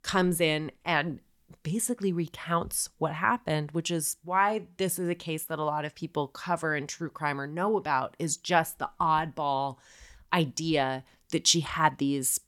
comes in and basically recounts what happened which is why this is a case that a lot of people cover in true crime or know about is just the oddball idea that she had these